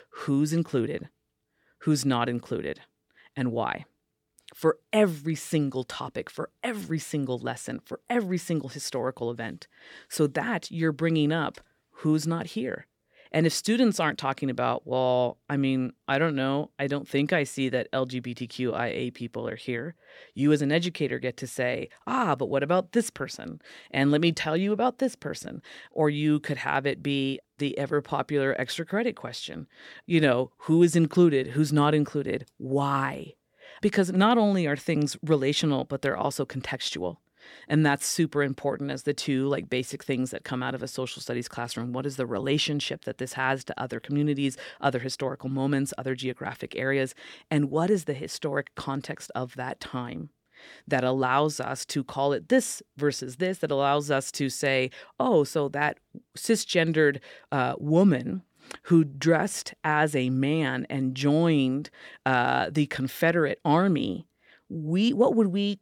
who's included, who's not included, and why? For every single topic, for every single lesson, for every single historical event, so that you're bringing up who's not here. And if students aren't talking about, well, I mean, I don't know, I don't think I see that LGBTQIA people are here, you as an educator get to say, ah, but what about this person? And let me tell you about this person. Or you could have it be the ever popular extra credit question you know, who is included, who's not included, why? Because not only are things relational, but they're also contextual. And that's super important as the two like basic things that come out of a social studies classroom. What is the relationship that this has to other communities, other historical moments, other geographic areas, and what is the historic context of that time that allows us to call it this versus this? That allows us to say, oh, so that cisgendered uh, woman who dressed as a man and joined uh, the Confederate Army, we what would we